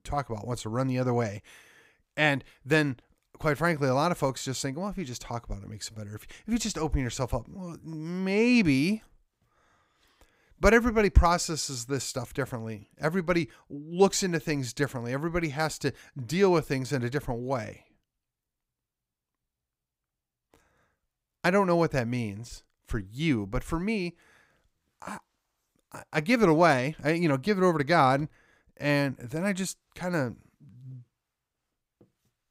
talk about, wants to run the other way. And then quite frankly, a lot of folks just think, well, if you just talk about it, it makes it better. If you just open yourself up, well, maybe but everybody processes this stuff differently. Everybody looks into things differently. Everybody has to deal with things in a different way. I don't know what that means for you, but for me, I, I give it away. I you know give it over to God, and then I just kind of